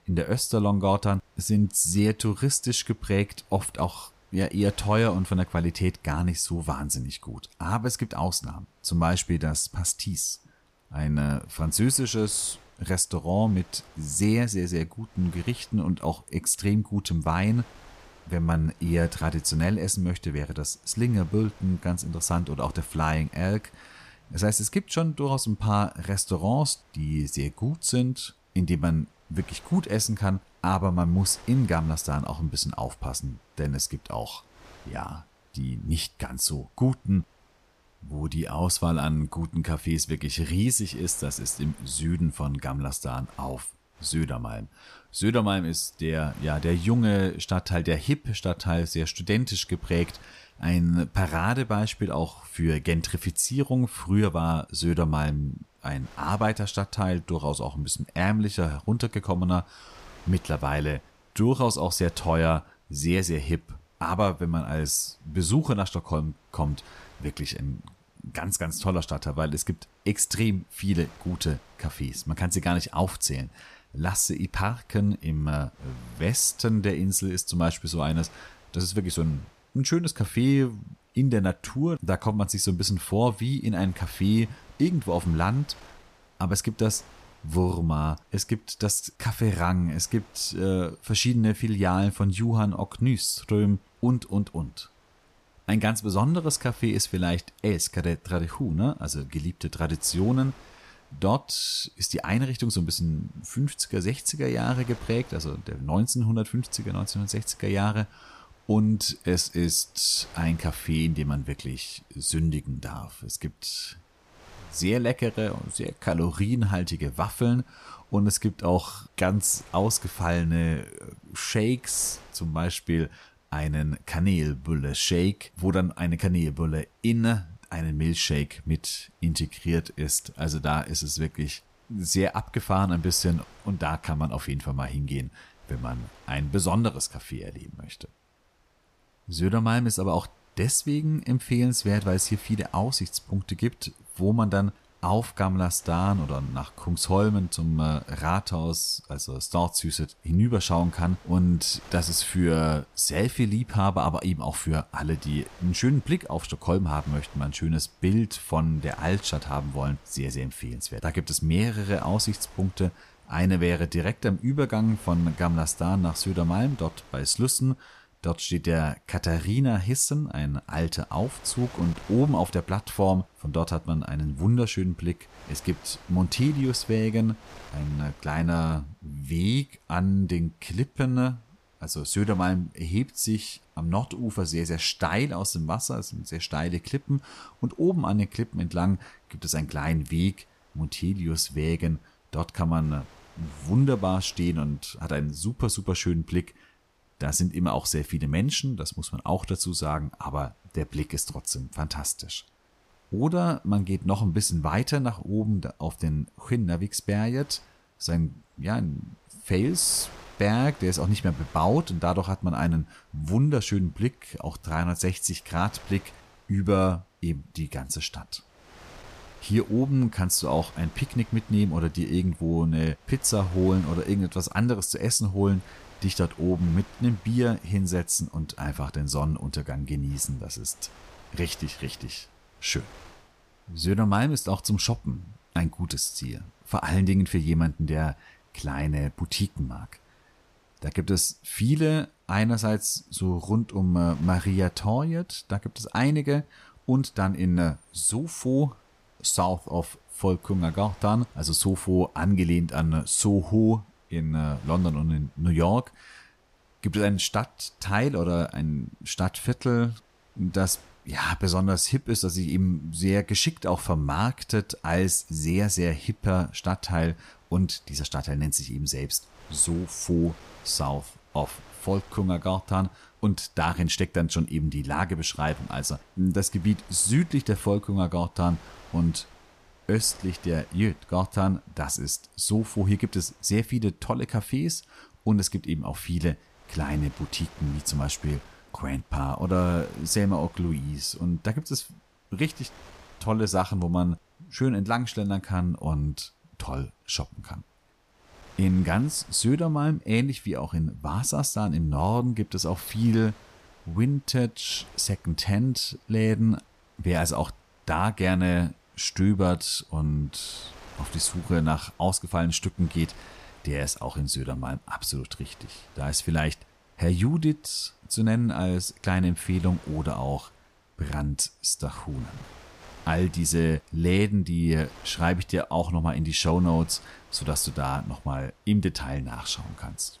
in der Österlongortan, sind sehr touristisch geprägt, oft auch ja, eher teuer und von der Qualität gar nicht so wahnsinnig gut. Aber es gibt Ausnahmen, zum Beispiel das Pastis, ein französisches Restaurant mit sehr, sehr, sehr guten Gerichten und auch extrem gutem Wein. Wenn man eher traditionell essen möchte, wäre das Slinger ganz interessant oder auch der Flying Elk. Das heißt, es gibt schon durchaus ein paar Restaurants, die sehr gut sind, in denen man wirklich gut essen kann, aber man muss in Gamlastan auch ein bisschen aufpassen, denn es gibt auch, ja, die nicht ganz so guten wo die Auswahl an guten Cafés wirklich riesig ist, das ist im Süden von Gamla Stan auf Södermalm. Södermalm ist der ja, der junge Stadtteil, der hip Stadtteil, sehr studentisch geprägt, ein Paradebeispiel auch für Gentrifizierung. Früher war Södermalm ein Arbeiterstadtteil, durchaus auch ein bisschen ärmlicher heruntergekommener, mittlerweile durchaus auch sehr teuer, sehr sehr hip. Aber wenn man als Besucher nach Stockholm kommt, wirklich ein ganz, ganz toller Stadtteil, weil es gibt extrem viele gute Cafés. Man kann sie gar nicht aufzählen. Lasse Iparken im Westen der Insel ist zum Beispiel so eines. Das ist wirklich so ein, ein schönes Café in der Natur. Da kommt man sich so ein bisschen vor wie in einem Café irgendwo auf dem Land. Aber es gibt das. Wurma, es gibt das Café Rang, es gibt äh, verschiedene Filialen von Johann Ognüs und und und. Ein ganz besonderes Café ist vielleicht Elskadre tradition also geliebte Traditionen. Dort ist die Einrichtung so ein bisschen 50er, 60er Jahre geprägt, also der 1950er, 1960er Jahre, und es ist ein Café, in dem man wirklich sündigen darf. Es gibt sehr leckere und sehr kalorienhaltige Waffeln und es gibt auch ganz ausgefallene Shakes, zum Beispiel einen Kanälebulle-Shake, wo dann eine Kanälbulle in einen Milchshake mit integriert ist. Also da ist es wirklich sehr abgefahren ein bisschen und da kann man auf jeden Fall mal hingehen, wenn man ein besonderes Kaffee erleben möchte. Södermalm ist aber auch. Deswegen empfehlenswert, weil es hier viele Aussichtspunkte gibt, wo man dann auf Gamla Stan oder nach Kungsholmen zum Rathaus, also Stortfyset hinüberschauen kann. Und das ist für Selfie-Liebhaber, aber eben auch für alle, die einen schönen Blick auf Stockholm haben möchten, mal ein schönes Bild von der Altstadt haben wollen, sehr, sehr empfehlenswert. Da gibt es mehrere Aussichtspunkte. Eine wäre direkt am Übergang von Gamla Stan nach Södermalm, dort bei Slussen. Dort steht der Katharina Hissen, ein alter Aufzug und oben auf der Plattform. Von dort hat man einen wunderschönen Blick. Es gibt Montelius-Wägen, ein kleiner Weg an den Klippen. Also Södermalm erhebt sich am Nordufer sehr, sehr steil aus dem Wasser. Es sind sehr steile Klippen und oben an den Klippen entlang gibt es einen kleinen Weg. Montelius-Wägen. Dort kann man wunderbar stehen und hat einen super, super schönen Blick. Da sind immer auch sehr viele Menschen, das muss man auch dazu sagen, aber der Blick ist trotzdem fantastisch. Oder man geht noch ein bisschen weiter nach oben auf den Hinnavigsberg, sein, ja, ein Felsberg, der ist auch nicht mehr bebaut und dadurch hat man einen wunderschönen Blick, auch 360 Grad Blick über eben die ganze Stadt. Hier oben kannst du auch ein Picknick mitnehmen oder dir irgendwo eine Pizza holen oder irgendetwas anderes zu essen holen. Dich dort oben mit einem Bier hinsetzen und einfach den Sonnenuntergang genießen, das ist richtig richtig schön. Södermalm ist auch zum Shoppen ein gutes Ziel, vor allen Dingen für jemanden, der kleine Boutiquen mag. Da gibt es viele einerseits so rund um Maria Torjet, da gibt es einige und dann in SoFo (South of Folkungargatan), also SoFo angelehnt an SoHo in äh, london und in new york gibt es einen stadtteil oder ein stadtviertel das ja besonders hip ist das sich eben sehr geschickt auch vermarktet als sehr sehr hipper stadtteil und dieser stadtteil nennt sich eben selbst sofo south of volkungagatan und darin steckt dann schon eben die lagebeschreibung also das gebiet südlich der volkungagatan und Östlich der Jötgortan, das ist Sofo. Hier gibt es sehr viele tolle Cafés und es gibt eben auch viele kleine Boutiquen, wie zum Beispiel Grandpa oder Selma-Oc-Louise. Und da gibt es richtig tolle Sachen, wo man schön entlang schlendern kann und toll shoppen kann. In ganz Södermalm, ähnlich wie auch in Wasasan im Norden, gibt es auch viele Vintage-Second-Hand-Läden. Wer also auch da gerne stöbert und auf die Suche nach ausgefallenen Stücken geht, der ist auch in Södermalm absolut richtig. Da ist vielleicht Herr Judith zu nennen als kleine Empfehlung oder auch Brandstachunen. All diese Läden, die schreibe ich dir auch nochmal in die Shownotes, dass du da nochmal im Detail nachschauen kannst.